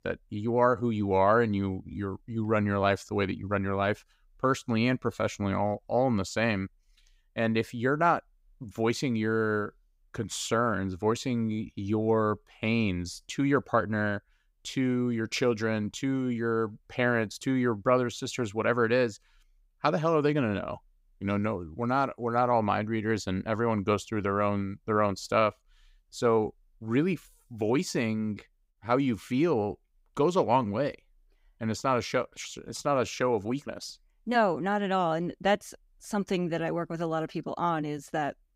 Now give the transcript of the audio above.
that you are who you are and you you you run your life the way that you run your life personally and professionally all all in the same and if you're not voicing your concerns voicing your pains to your partner to your children to your parents to your brothers sisters whatever it is how the hell are they going to know you know no we're not we're not all mind readers and everyone goes through their own their own stuff so really voicing how you feel goes a long way and it's not a show it's not a show of weakness no not at all and that's something that i work with a lot of people on is that